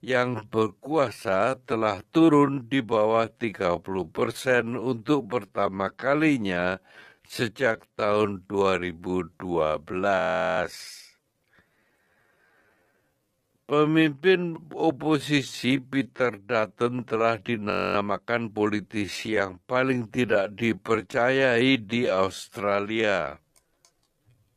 yang berkuasa telah turun di bawah 30 persen untuk pertama kalinya sejak tahun 2012. Pemimpin oposisi Peter Dutton telah dinamakan politisi yang paling tidak dipercayai di Australia.